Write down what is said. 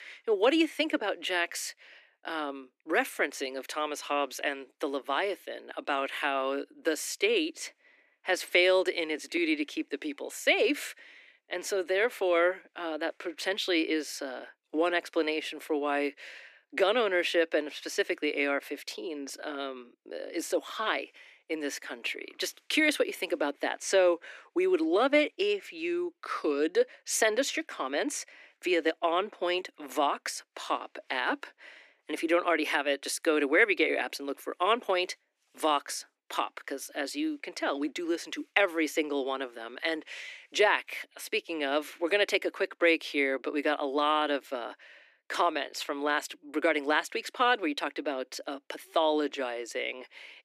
know, what do you think about Jack's um, referencing of Thomas Hobbes and the Leviathan about how the state has failed in its duty to keep the people safe? And so, therefore, uh, that potentially is uh, one explanation for why. Gun ownership and specifically AR 15s um, is so high in this country. Just curious what you think about that. So, we would love it if you could send us your comments via the On Point Vox Pop app. And if you don't already have it, just go to wherever you get your apps and look for On Point Vox Pop. Because as you can tell, we do listen to every single one of them. And, Jack, speaking of, we're going to take a quick break here, but we got a lot of. Uh, Comments from last regarding last week's pod where you talked about uh, pathologizing